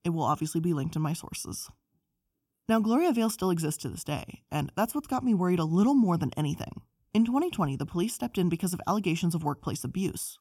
It will obviously be linked in my sources. Now, Gloria Vale still exists to this day, and that's what's got me worried a little more than anything. In 2020, the police stepped in because of allegations of workplace abuse.